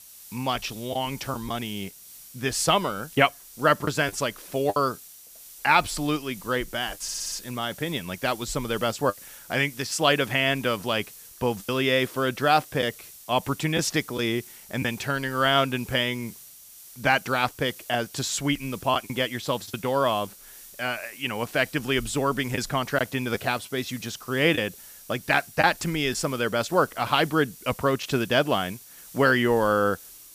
much long-term money this summer yep. represents like four absolutely great bets, in my opinion. Like that was some of their best work. I think the sleight of hand of like Beauvillier for a draft pick opportunistically, and then turning around and paying that draft pick as to sweeten the pot and get yourself Zadorov. Uh, you know effectively absorbing his contract into the cap space you just created like that that to me is some of their best work a hybrid approach to the deadline where you're